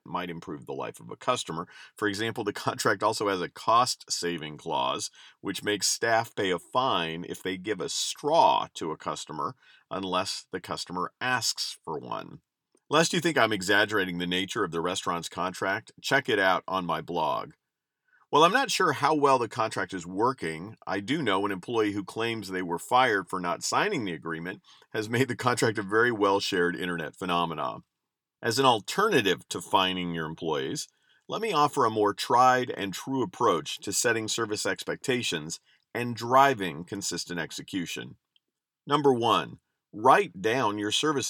might improve the life of a customer. For example, the contract also has a cost saving clause, which makes staff pay a fine if they give a straw to a customer unless the customer asks for one. Lest you think I'm exaggerating the nature of the restaurant's contract, check it out on my blog. While I'm not sure how well the contract is working, I do know an employee who claims they were fired for not signing the agreement has made the contract a very well-shared internet phenomenon. As an alternative to finding your employees, let me offer a more tried and true approach to setting service expectations and driving consistent execution. Number one, write down your